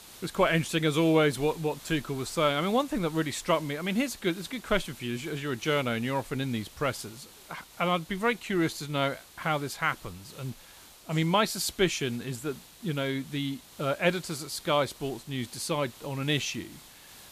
it was quite interesting, as always, what what Tuchel was saying. I mean, one thing that really struck me. I mean, here's a good it's a good question for you, as you're a journo and you're often in these presses, and I'd be very curious to know how this happens. And I mean, my suspicion is that you know the uh, editors at sky sports news decide on an issue